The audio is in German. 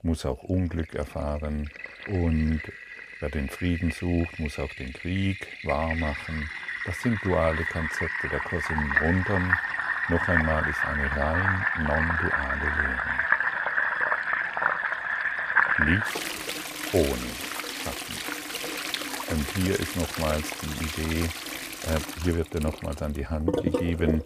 muss auch Unglück erfahren und wer den Frieden sucht, muss auch den Krieg wahr machen. Das sind duale Konzepte. Der Kurs im noch einmal ist eine rein non-duale Lehre. Licht ohne Schatten. Und hier ist nochmals die Idee, äh, hier wird er nochmals an die Hand gegeben,